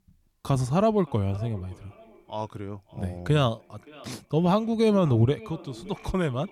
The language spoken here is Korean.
가서 살아볼 거야 하는 생각 많이 들어요. 아 그래요? 어. 네. 그냥 아, 너무 한국에만 오래 그것도 수도권에만